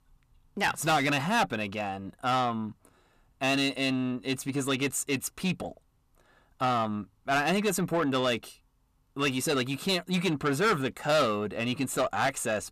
no, it's not gonna happen again, um, and it, and it's because like it's it's people, um, and I think that's important to like. Like you said, like you can't you can preserve the code and you can still access,